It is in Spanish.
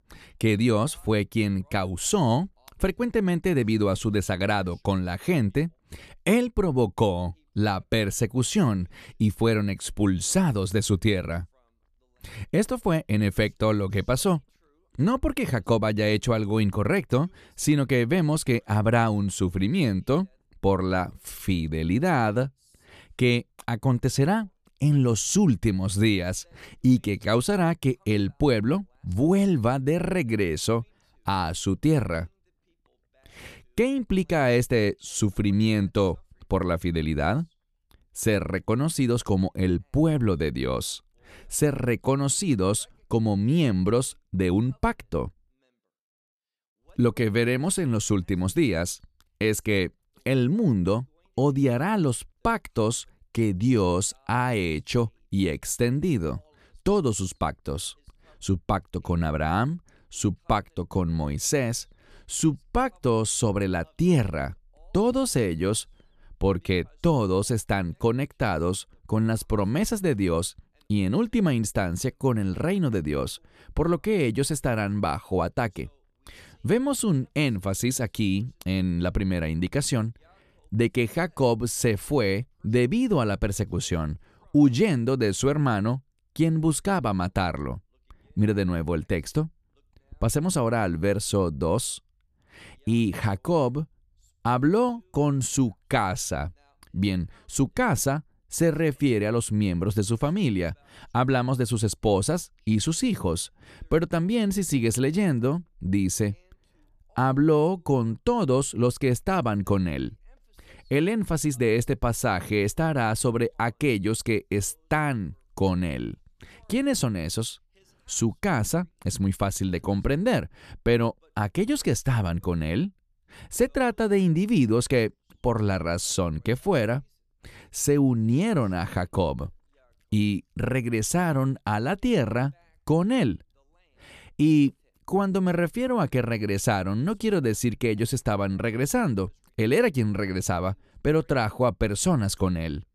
que Dios fue quien causó, frecuentemente debido a su desagrado con la gente, Él provocó la persecución y fueron expulsados de su tierra. Esto fue, en efecto, lo que pasó. No porque Jacob haya hecho algo incorrecto, sino que vemos que habrá un sufrimiento por la fidelidad que acontecerá en los últimos días y que causará que el pueblo vuelva de regreso a su tierra. ¿Qué implica este sufrimiento por la fidelidad? Ser reconocidos como el pueblo de Dios, ser reconocidos como miembros de un pacto. Lo que veremos en los últimos días es que el mundo odiará los pactos que Dios ha hecho y extendido todos sus pactos, su pacto con Abraham, su pacto con Moisés, su pacto sobre la tierra, todos ellos, porque todos están conectados con las promesas de Dios y en última instancia con el reino de Dios, por lo que ellos estarán bajo ataque. Vemos un énfasis aquí, en la primera indicación, de que Jacob se fue debido a la persecución, huyendo de su hermano, quien buscaba matarlo. Mire de nuevo el texto. Pasemos ahora al verso 2. Y Jacob habló con su casa. Bien, su casa se refiere a los miembros de su familia. Hablamos de sus esposas y sus hijos. Pero también si sigues leyendo, dice, habló con todos los que estaban con él. El énfasis de este pasaje estará sobre aquellos que están con él. ¿Quiénes son esos? Su casa es muy fácil de comprender, pero aquellos que estaban con él, se trata de individuos que, por la razón que fuera, se unieron a Jacob y regresaron a la tierra con él. Y cuando me refiero a que regresaron, no quiero decir que ellos estaban regresando. Él era quien regresaba, pero trajo a personas con él.